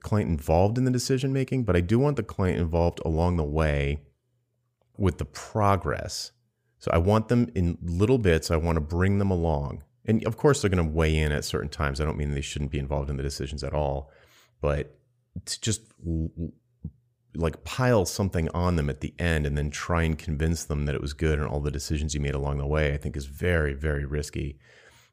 client involved in the decision making, but I do want the client involved along the way with the progress. So I want them in little bits. I want to bring them along, and of course they're going to weigh in at certain times. I don't mean they shouldn't be involved in the decisions at all, but to just w- w- like pile something on them at the end and then try and convince them that it was good and all the decisions you made along the way, I think is very, very risky.